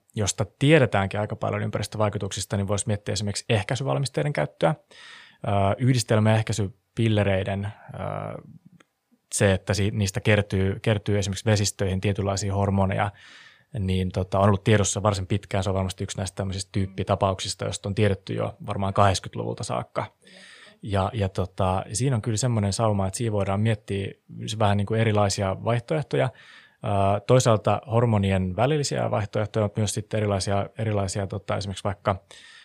josta tiedetäänkin aika paljon ympäristövaikutuksista, niin voisi miettiä esimerkiksi ehkäisyvalmisteiden käyttöä, yhdistelmä- ehkäisypillereiden, se, että niistä kertyy, kertyy esimerkiksi vesistöihin tietynlaisia hormoneja, niin tota, on ollut tiedossa varsin pitkään. Se on varmasti yksi näistä tämmöisistä tyyppitapauksista, joista on tiedetty jo varmaan 80-luvulta saakka. Ja, ja tota, siinä on kyllä semmoinen sauma, että siinä voidaan miettiä vähän niin kuin erilaisia vaihtoehtoja. Toisaalta hormonien välillisiä vaihtoehtoja, mutta myös erilaisia, erilaisia tota, esimerkiksi vaikka